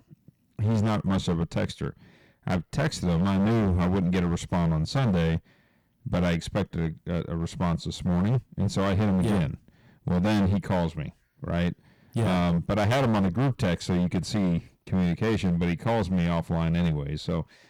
he's not much of a texter. I've texted him, I knew I wouldn't get a response on Sunday but I expected a, a response this morning. And so I hit him again. Yeah. Well, then he calls me, right? Yeah. Um, but I had him on the group text so you could see communication, but he calls me offline anyway. So,